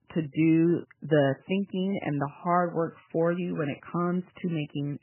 to do the thinking and the hard work for you when it comes to making